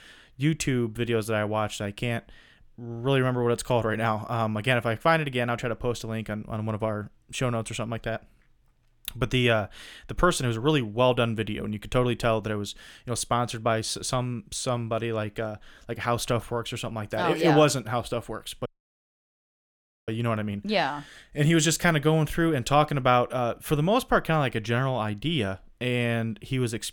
YouTube videos that I watched. I can't really remember what it's called right now. Um again, if I find it again, I'll try to post a link on, on one of our show notes or something like that. But the uh, the person, it was a really well-done video and you could totally tell that it was, you know, sponsored by some somebody like uh like How Stuff Works or something like that. Oh, it, yeah. it wasn't How Stuff Works, but you know what I mean. Yeah. And he was just kind of going through and talking about uh for the most part kind of like a general idea and he was